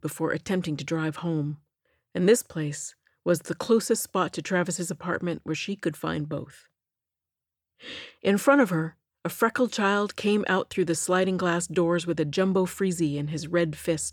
before attempting to drive home, and this place was the closest spot to Travis's apartment where she could find both in front of her. a freckled child came out through the sliding glass doors with a jumbo friezy in his red